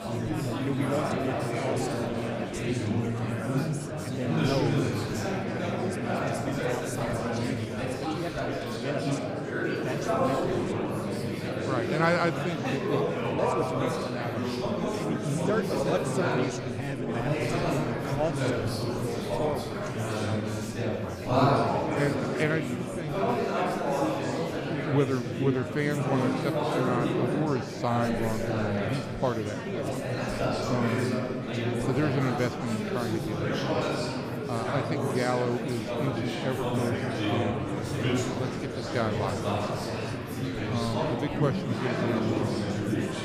You know, do we want to get the cost certainty in, extend who we can, and then know that we're going to have this money to spend outside of this nucleus? But you have to be convinced. That that's your nucleus on your everyday line, right? And I, I think that look, and that's what you need to come out of. You you need cert, as much certainty as you can have in that, which will give you cost certainty going forward to know how to distribute the money. Correct. And, and I do think that whether whether fans want to accept this or not, Odor is signed long term, yeah. and he's part of that he core. Is. Sure. Um, so there's an investment in trying to get him right. Uh, I think Gallo is inching ever closer to. Let's get this guy locked up. Status. Mm-hmm. Um, the big question is going to be on Mazzara. Sure. Uh, there.